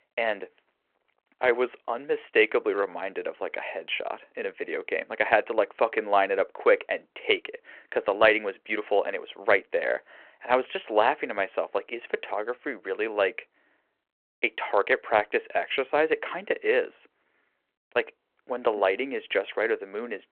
and. I was unmistakably reminded of like a headshot in a video game. Like I had to like fucking line it up quick and take it cuz the lighting was beautiful and it was right there. And I was just laughing to myself like is photography really like a target practice exercise? It kind of is. Like when the lighting is just right or the moon is